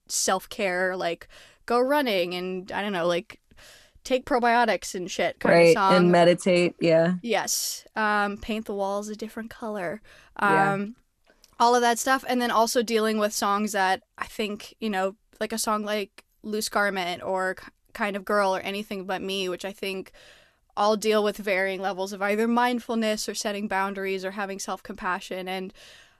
self-care like go running and i don't know like take probiotics and shit kind right of song. and meditate yeah yes um paint the walls a different color um yeah. all of that stuff and then also dealing with songs that i think you know like a song like loose garment or kind of girl or anything but me which i think all deal with varying levels of either mindfulness or setting boundaries or having self compassion. And